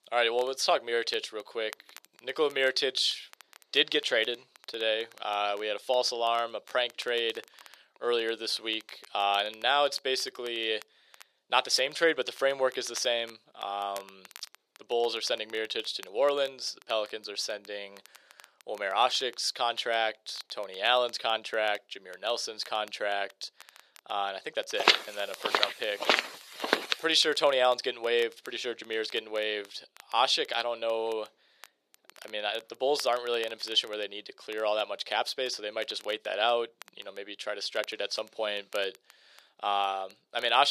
all right, well, let's talk Miritich real quick. Nikola Miritich did get traded today. Uh, we had a false alarm, a prank trade earlier this week, uh, and now it's basically not the same trade, but the framework is the same. Um, the Bulls are sending Mirtich to New Orleans. The Pelicans are sending Omer Asik's contract, Tony Allen's contract, Jameer Nelson's contract. Uh, and I think that's it. And then a first-round pick. Pretty sure Tony Allen's getting waived. Pretty sure Jameer's getting waived. Ashik, I don't know. I mean, I, the Bulls aren't really in a position where they need to clear all that much cap space, so they might just wait that out, you know, maybe try to stretch it at some point. But, um, I mean,